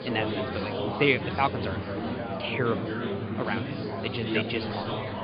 in that sense, but like they, the Falcons are terrible around him. They just yeah. they just are.